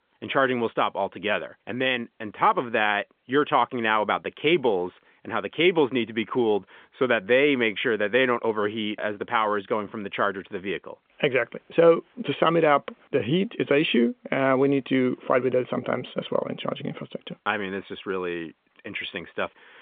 And charging will stop altogether. And then on top of that, you're talking now about the cables and how the cables need to be cooled so that they make sure that they don't overheat as the power is going from the charger to the vehicle. Exactly. So to sum it up, the heat is an issue. Uh, we need to fight with that sometimes as well in charging infrastructure. I mean, it's just really interesting stuff.